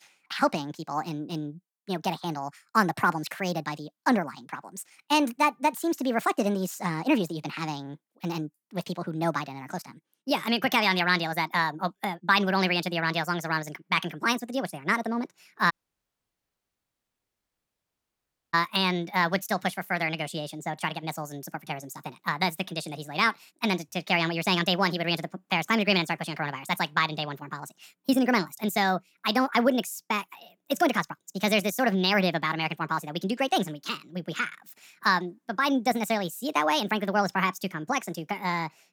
helping people in in you know get a handle on the problems created by the underlying problems, and that that seems to be reflected in these uh, interviews that you've been having and and with people who know Biden and are close to him. Yeah, I mean, quick caveat on the Iran deal is that um, oh, uh, Biden would only re-enter the Iran deal as long as Iran was in co- back in compliance with the deal, which they are not at the moment, uh, and uh, would still push for further negotiations, so try to get missiles and support for terrorism stuff in it. Uh, that's the condition that he's laid out. And then to, to carry on what you were saying, on day one, he would re-enter the P- Paris Climate Agreement and start pushing on coronavirus. That's like Biden day one foreign policy. He's an incrementalist. And so I don't—I wouldn't expect— I, it's going to cause problems because there's this sort of narrative about American foreign policy that we can do great things and we can. We, we have. Um, but Biden doesn't necessarily see it that way. And frankly, the world is perhaps too complex and too, uh,